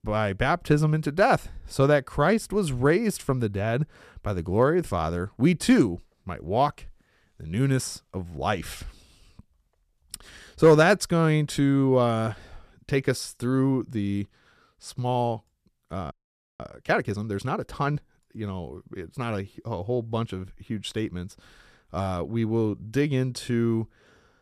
by baptism into death, so that Christ was raised from the dead by the glory of the Father, we too might walk the newness of life. So that's going to uh, take us through the small uh, catechism. There's not a ton, you know, it's not a, a whole bunch of huge statements. Uh, we will dig into.